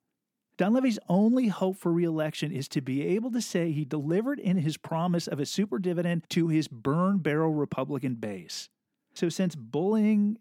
Dunleavy's only hope for re-election is to be able to say he delivered in his promise of a super dividend to his burn barrel Republican base. So since bullying,